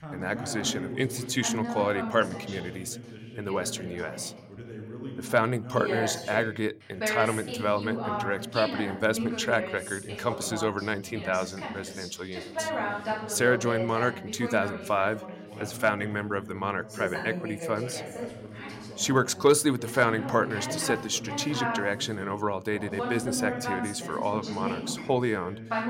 and acquisition of institutional quality apartment communities in the western u.s the founding partners aggregate entitlement development and direct property investment track record encompasses over 19000 residential units Sarah joined Monarch in 2005 as a founding member of the Monarch Private Equity Funds. She works closely with the founding partners to set the strategic direction and overall day to day business activities for all of Monarch's wholly owned